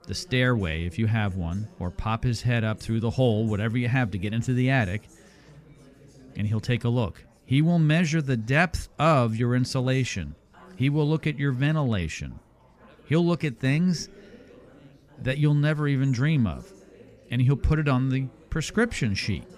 the stairway if you have one, or pop his head up through the hole, whatever you have to get into the attic, and he'll take a look. He will measure the depth of your insulation he will look at your ventilation he'll look at things that you'll never even dream of and he'll put it on the prescription sheet